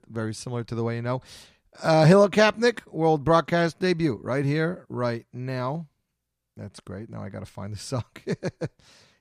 very similar to the way you know. Uh, Hillcapnick world broadcast debut right here, right now. That's great. Now I got to find the song.